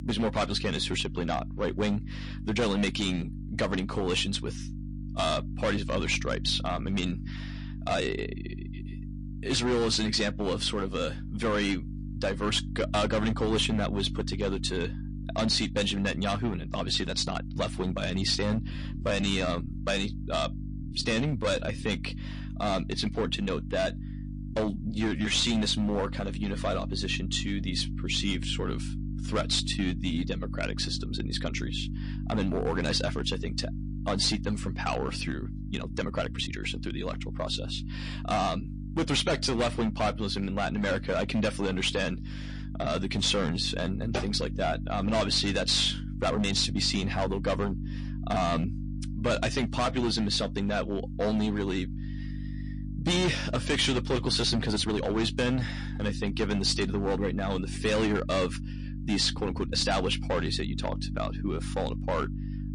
these more populist candidates who are simply not right-wing they're generally making governing coalitions with uh, parties of other stripes um, I mean uh, Israel is an example of sort of a very diverse go- uh, governing coalition that was put together to unseat Benjamin Netanyahu and obviously that's not left wing by any stand by any um by any uh, standing but I think um, it's important to note that uh, you're, you're seeing this more kind of unified opposition to these perceived sort of threats to the democratic systems in these countries um, and in more organized efforts I think to and seat them from power through you know democratic procedures and through the electoral process. Um, with respect to left wing populism in Latin America, I can definitely understand uh, the concerns and and things like that. Um, and obviously, that's that remains to be seen how they'll govern. Um, but I think populism is something that will only really be a fixture of the political system because it's really always been. And I think given the state of the world right now and the failure of these quote unquote established parties that you talked about who have fallen apart.